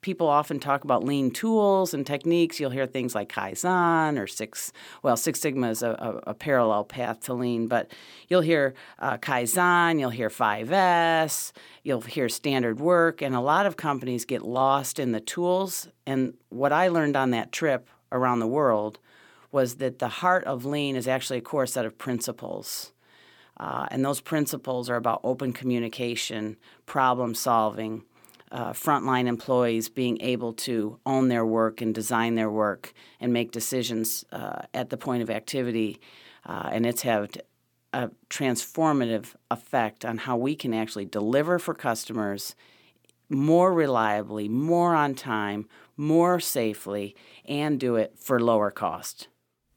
people often talk about lean tools and techniques you'll hear things like kaizen or six well six sigma is a, a, a parallel path to lean but you'll hear uh, kaizen you'll hear 5s you'll hear standard work and a lot of companies get lost in the tools and what i learned on that trip around the world was that the heart of lean is actually a course out of principles uh, and those principles are about open communication, problem solving, uh, frontline employees being able to own their work and design their work and make decisions uh, at the point of activity. Uh, and it's had a transformative effect on how we can actually deliver for customers more reliably, more on time, more safely, and do it for lower cost.